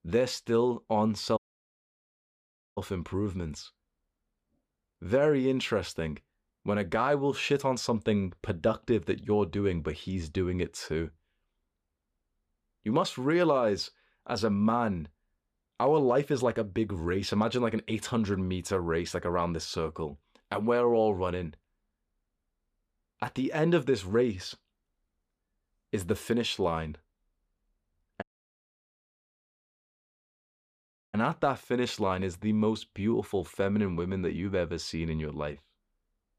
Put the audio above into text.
they're still on self improvements. Very interesting when a guy will shit on something productive that you're doing, but he's doing it too. You must realize, as a man, our life is like a big race. Imagine, like, an 800 meter race, like around this circle, and we're all running. At the end of this race is the finish line. And at that finish line is the most beautiful feminine women that you've ever seen in your life.